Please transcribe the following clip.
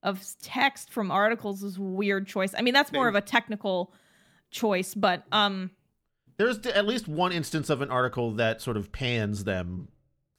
of text from articles is a weird choice. I mean, that's more Maybe. of a technical choice, but um there's at least one instance of an article that sort of pans them